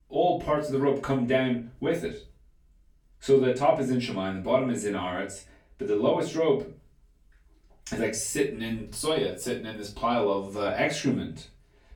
all parts of the rope come down with it so the top is in Shemai the bottom is in Aretz but the lowest rope is like sitting in Soya, sitting in this pile of uh, excrement.